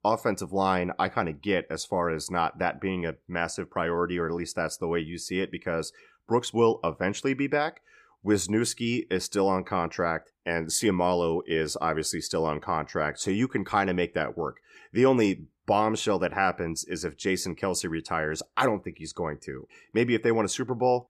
offensive line, I kind of get as far as not that being a massive priority, or at least that's the way you see it, because Brooks will eventually be back wisniewski is still on contract and Ciamalo is obviously still on contract so you can kind of make that work the only bombshell that happens is if jason kelsey retires i don't think he's going to maybe if they want a super bowl